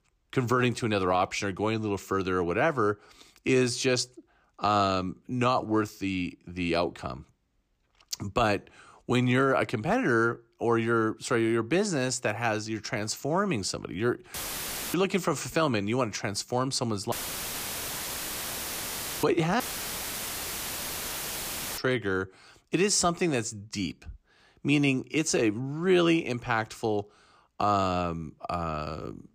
converting to another option or going a little further or whatever is just um, not worth the, the outcome but when you're a competitor or you're sorry your business that has you're transforming somebody you're you're looking for fulfillment you want to transform someone's life what happens trigger it is something that's deep meaning it's a really impactful um, uh,